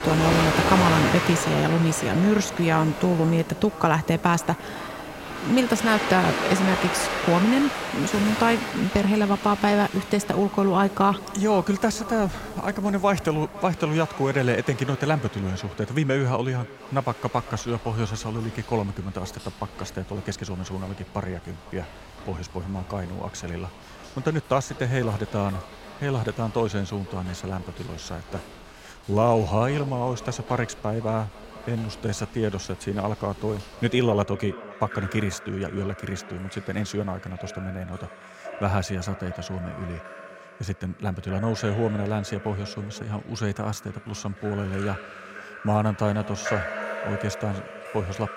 niin ollut näitä kamalan vetisiä ja lumisia myrskyjä. On tullut niin, että tukka lähtee päästä. Miltäs näyttää esimerkiksi huominen sunnuntai perheellä vapaa päivä yhteistä ulkoiluaikaa? Joo, kyllä tässä tämä aikamoinen vaihtelu, vaihtelu jatkuu edelleen, etenkin noiden lämpötilojen suhteen. viime yhä oli ihan napakka pakkas yö. pohjoisessa oli liikin 30 astetta pakkasta ja tuolla Keski-Suomen suunnallakin pariakymppiä Pohjois-Pohjanmaan Kainuun akselilla. Mutta nyt taas sitten heilahdetaan, heilahdetaan toiseen suuntaan niissä lämpötiloissa, että lauhaa ilmaa olisi tässä pariksi päivää ennusteissa tiedossa, että siinä alkaa toi, nyt illalla toki Pakka ne kiristyy ja yöllä kiristyy, mutta sitten ensi yön aikana tuosta menee noita vähäisiä sateita Suomen yli. Ja sitten lämpötila nousee huomenna Länsi- ja Pohjois-Suomessa ihan useita asteita plussan puolelle. Ja maanantaina tuossa oikeastaan